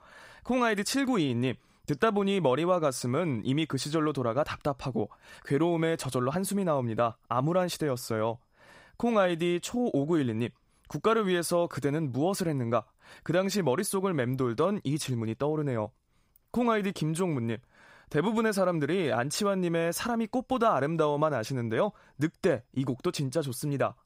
콩아이디 7922님. 듣다보니 머리와 가슴은 이미 그 시절로 돌아가 답답하고 괴로움에 저절로 한숨이 나옵니다. 암울한 시대였어요. 콩아이디 초5912님. 국가를 위해서 그대는 무엇을 했는가. 그 당시 머릿속을 맴돌던 이 질문이 떠오르네요. 콩아이디 김종문님. 대부분의 사람들이 안치환님의 사람이 꽃보다 아름다워만 아시는데요. 늑대, 이 곡도 진짜 좋습니다.